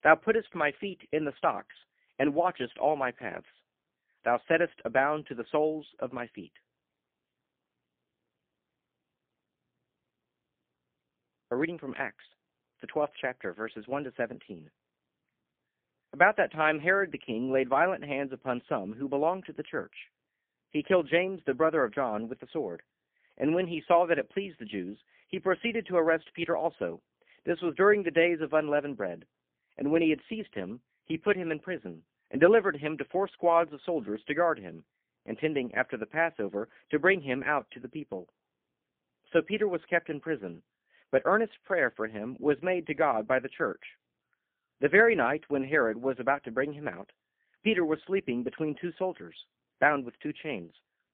Thou puttest my feet in the stocks, and watchest all my paths. Thou settest a bound to the soles of my feet. A reading from Acts, the twelfth chapter, verses 1 to 17. About that time, Herod the king laid violent hands upon some who belonged to the church. He killed James, the brother of John, with the sword. And when he saw that it pleased the Jews, he proceeded to arrest Peter also. This was during the days of unleavened bread. And when he had seized him, he put him in prison, and delivered him to four squads of soldiers to guard him, intending after the Passover to bring him out to the people. So Peter was kept in prison. But earnest prayer for him was made to God by the church. The very night when Herod was about to bring him out, Peter was sleeping between two soldiers, bound with two chains,